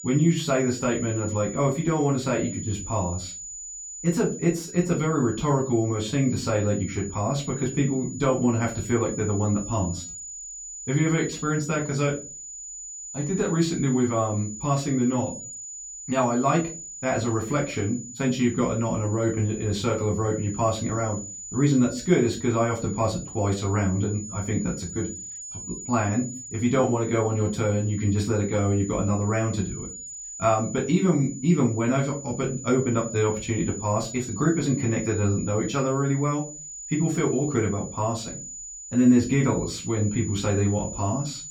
When you say the statement of like, oh, if you don't want to say it, you could just pass. It's a it's it's a very rhetorical almost thing to say like you should pass because people don't want to have to feel like they're the one that passed. Have you ever experienced that? Because I I did that recently with um passing the knot. Now I like that as a reflection. Essentially you've got a knot and a rope and in a circle of rope and you're passing it around. The reason that's good is because I often pass it twice around, and I think that's a good p- plan. If you don't want to go on your turn, you can just let it go, and you've got another round to do it. Um, but even even when I've op- opened up the opportunity to pass, if the group isn't connected, doesn't know each other really well, people feel awkward about passing, and then there's giggles when people say they want to pass.